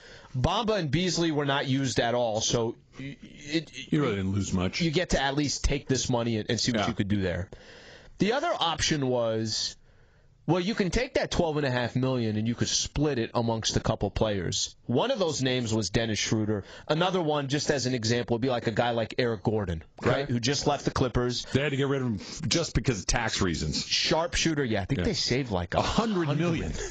Bamba and Beasley were not used at all. So it, you really it, didn't lose much. You get to at least take this money and see what yeah. you could do there. The other option was. Well, you can take that twelve and a half million, and you could split it amongst a couple players. One of those names was Dennis Schroeder. Another one, just as an example, would be like a guy like Eric Gordon, right? Okay. Who just left the Clippers. They had to get rid of him just because of tax reasons. Sharpshooter, yeah. I think yeah. they saved like a hundred, a hundred. million,